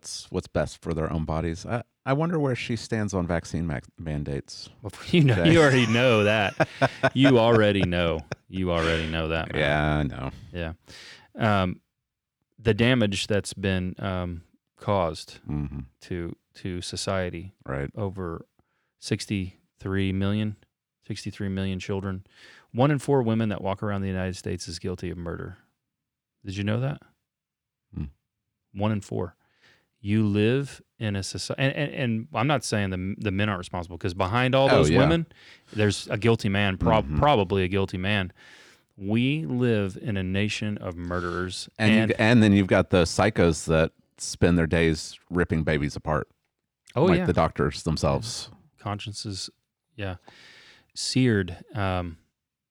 what's best for their own bodies. I, I wonder where she stands on vaccine ma- mandates. You know, today. you already know that you already know, you already know that. Yeah, I know. Yeah. Um, the damage that's been, um, caused mm-hmm. to to society right? over 63 million 63 million children one in four women that walk around the united states is guilty of murder did you know that mm. one in four you live in a society and, and, and i'm not saying the, the men aren't responsible because behind all oh, those yeah. women there's a guilty man pro- mm-hmm. probably a guilty man we live in a nation of murderers and, and, you, and then you've got the psychos that spend their days ripping babies apart oh, like yeah. the doctors themselves consciences yeah seared um